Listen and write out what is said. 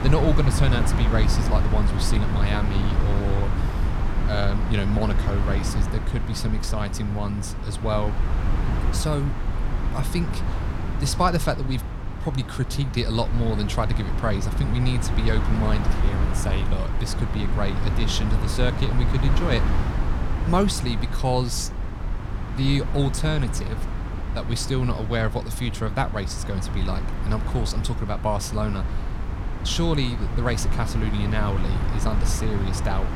they're not all going to turn out to be races like the ones we've seen at Miami or, um, you know, Monaco races. There could be some exciting ones as well. So I think despite the fact that we've, Probably critiqued it a lot more than tried to give it praise. I think we need to be open minded here and say, look, this could be a great addition to the circuit, and we could enjoy it. Mostly because the alternative that we're still not aware of what the future of that race is going to be like, and of course, I'm talking about Barcelona. Surely the race at Catalunya now is under serious doubt